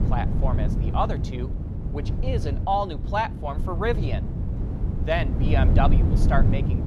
platform as the other two, which is an all new platform for Rivian. Then BMW will start making